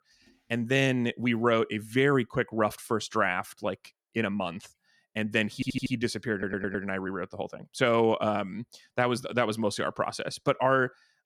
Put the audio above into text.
and then we wrote a very quick rough first draft like in a month and then he disappeared and I rewrote the whole thing. So um, that was th- that was mostly our process. But our...